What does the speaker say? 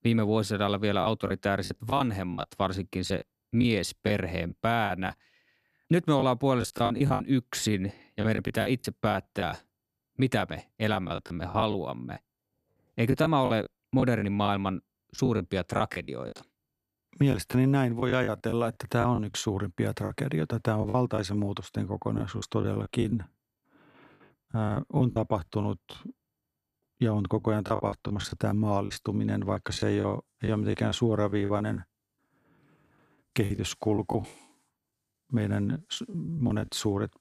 viime vuosisadalla vielä autoritääriset vanhemmat, varsinkin se mies perheen päänä. Nyt me ollaan puolestaan ihan yksin ja meidän pitää itse päättää, mitä me elämältämme haluamme. Eikö tämä ole modernin maailman suurimpia tragedioita? Mielestäni näin voi ajatella, että tämä on yksi suurimpia tragedioita. Tämä on valtaisen muutosten kokonaisuus todellakin. Ö, on tapahtunut ja on koko ajan tapahtumassa tämä maalistuminen, vaikka se ei ole, ei ole mitenkään suoraviivainen kehityskulku. Meidän monet suuret